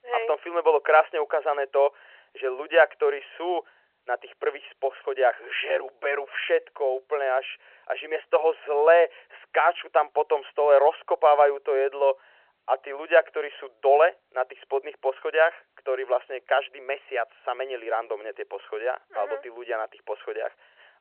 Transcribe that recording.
Hej. A v tom filme bolo krásne ukázané to, že ľudia, ktorí sú na tých prvých poschodiach, žerú, berú všetko úplne až a že im je z toho zle, skáču tam po tom stole, rozkopávajú to jedlo. A tí ľudia, ktorí sú dole na tých spodných poschodiach, ktorí vlastne každý mesiac sa menili randomne tie poschodia, mm-hmm. alebo tí ľudia na tých poschodiach,